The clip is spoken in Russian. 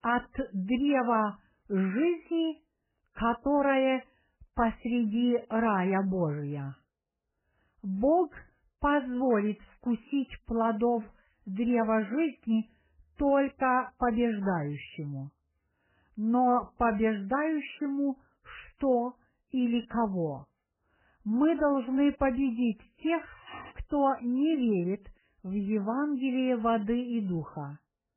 от древа жизни, которая посреди рая Божия. Бог – позволит вкусить плодов древа жизни только побеждающему, но побеждающему что или кого. Мы должны победить тех, кто не верит в Евангелие воды и духа.